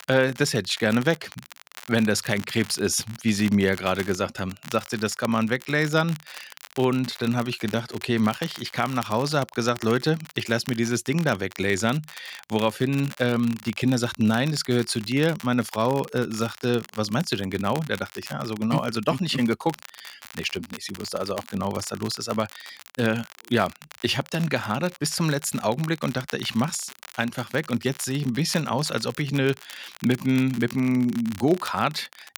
äh, das hätte ich gerne weg wenn das kein Krebs ist, wie sie mir gerade gesagt haben. Sagt sie, das kann man weglasern. Und dann habe ich gedacht, okay, mache ich. Ich kam nach Hause, habe gesagt, Leute, ich lasse mir dieses Ding da wegglasern. Woraufhin ähm, die Kinder sagten, nein, das gehört zu dir. Meine Frau äh, sagte, was meinst du denn genau? Da dachte ich, ja, so also genau, also doch nicht hingeguckt. nee, stimmt nicht. Sie wusste also auch genau, was da los ist. Aber äh, ja, ich habe dann gehadert bis zum letzten Augenblick und dachte, ich mach's. Einfach weg und jetzt sehe ich ein bisschen aus, als ob ich eine, mit einem mit Go-Kart